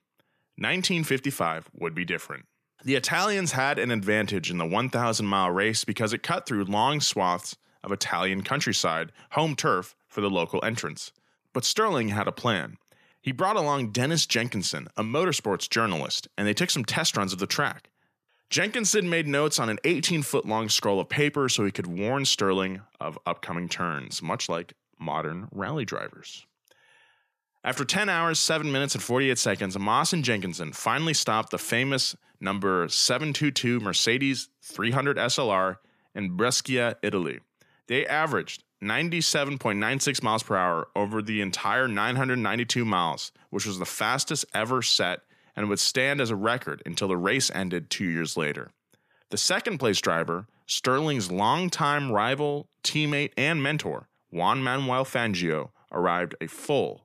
would be different. The Italians had an advantage in the 1,000 mile race because it cut through long swaths of Italian countryside, home turf for the local entrants. But Sterling had a plan. He brought along Dennis Jenkinson, a motorsports journalist, and they took some test runs of the track. Jenkinson made notes on an 18 foot long scroll of paper so he could warn Sterling of upcoming turns, much like modern rally drivers. After 10 hours, 7 minutes, and 48 seconds, Moss and Jenkinson finally stopped the famous number 722 Mercedes 300 SLR in Brescia, Italy. They averaged 97.96 miles per hour over the entire 992 miles, which was the fastest ever set and would stand as a record until the race ended two years later. The second-place driver, Sterling's longtime rival, teammate, and mentor Juan Manuel Fangio. Arrived a full